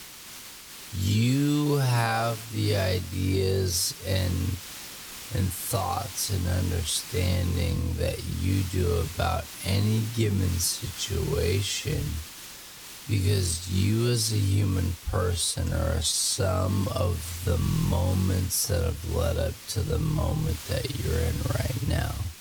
You have the ideas and, and thoughts and understanding that you do about any given situation because you as a human person are a sum of the moments that have led up to the moment that you're in right now.